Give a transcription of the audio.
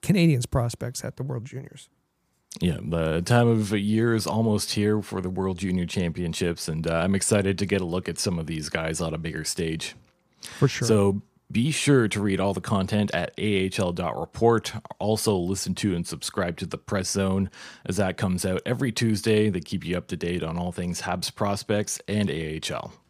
Canadians prospects at the World Juniors. Yeah, the time of year is almost here for the World Junior Championships, and uh, I'm excited to get a look at some of these guys on a bigger stage. For sure. So be sure to read all the content at ahl.report. Also, listen to and subscribe to the Press Zone, as that comes out every Tuesday. They keep you up to date on all things HABS prospects and ahl.